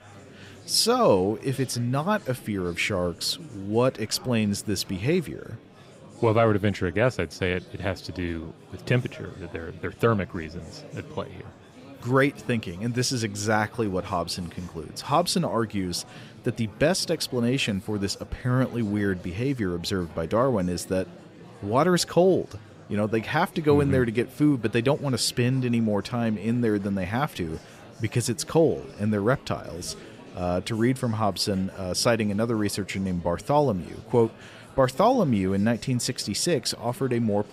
So, if it's not a fear of sharks, what explains this behavior? Well, if I were to venture a guess, I'd say it, it has to do with temperature, that there are thermic reasons at play here. Great thinking. And this is exactly what Hobson concludes. Hobson argues that the best explanation for this apparently weird behavior observed by Darwin is that the water is cold. You know, they have to go mm-hmm. in there to get food, but they don't want to spend any more time in there than they have to because it's cold and they're reptiles. Uh, to read from hobson uh, citing another researcher named bartholomew quote bartholomew in 1966 offered a more